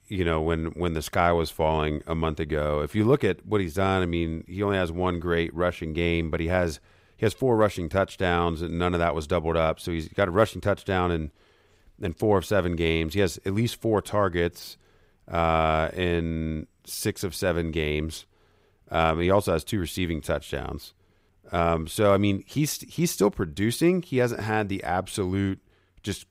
you know when, when the sky was falling a month ago. If you look at what he's done, I mean, he only has one great rushing game, but he has he has four rushing touchdowns, and none of that was doubled up. So he's got a rushing touchdown in in four of seven games. He has at least four targets uh, in six of seven games. Um, he also has two receiving touchdowns. Um, so I mean, he's he's still producing. He hasn't had the absolute just